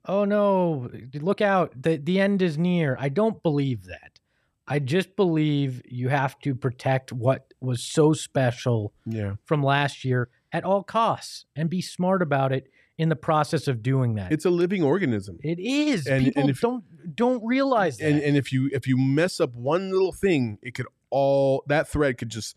oh no, look out! the the end is near. I don't believe that. I just believe you have to protect what was so special yeah. from last year at all costs, and be smart about it in the process of doing that. It's a living organism. It is. And, People and if, don't don't realize that. And, and if you if you mess up one little thing, it could all that thread could just